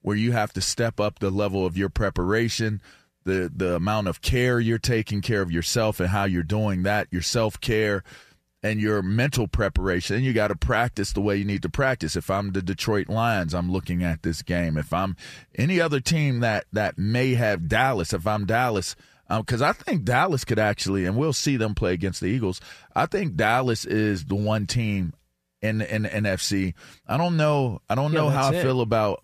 where you have to step up the level of your preparation, the the amount of care you're taking care of yourself and how you're doing that, your self-care. And your mental preparation, and you got to practice the way you need to practice. If I'm the Detroit Lions, I'm looking at this game. If I'm any other team that that may have Dallas, if I'm Dallas, because um, I think Dallas could actually, and we'll see them play against the Eagles. I think Dallas is the one team in in, in the NFC. I don't know. I don't yeah, know how it. I feel about.